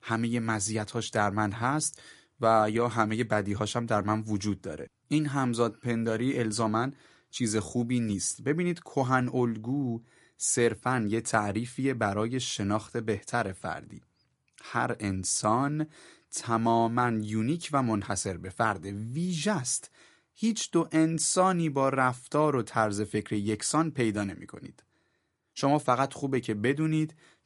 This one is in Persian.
همه مزیتهاش در من هست و یا همه بدیهاش هم در من وجود داره این همزاد پنداری الزامن چیز خوبی نیست ببینید کوهن الگو صرفا یه تعریفی برای شناخت بهتر فردی هر انسان تماما یونیک و منحصر به فرد ویژه است هیچ دو انسانی با رفتار و طرز فکر یکسان پیدا نمی کنید. شما فقط خوبه که بدونید